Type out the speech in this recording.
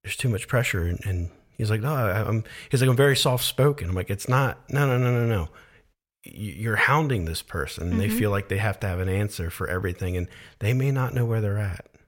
there's too much pressure. And, and he's like, no, I, I'm, he's like, I'm very soft spoken. I'm like, it's not, no, no, no, no, no. You're hounding this person. And mm-hmm. They feel like they have to have an answer for everything, and they may not know where they're at.